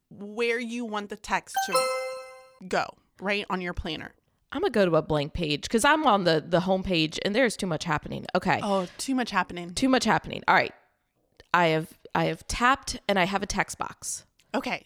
where you want the text to go right on your planner. I'm going to go to a blank page cuz I'm on the the home page and there's too much happening. Okay. Oh, too much happening. Too much happening. All right. I have I have tapped and I have a text box. Okay,